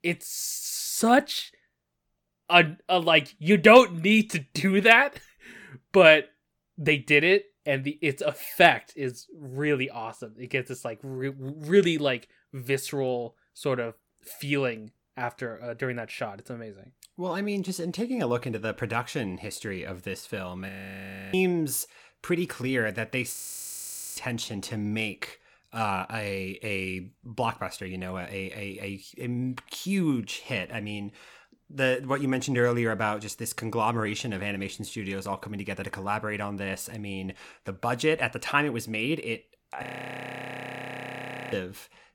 it's such a, a like you don't need to do that, but they did it and the its effect is really awesome. It gets this like re, really like visceral sort of feeling after uh, during that shot. It's amazing well i mean just in taking a look into the production history of this film i mean seems pretty clear that they intention to make uh, a, a blockbuster you know a, a, a, a huge hit i mean the, what you mentioned earlier about just this conglomeration of animation studios all coming together to collaborate on this i mean the budget at the time it was made it expensive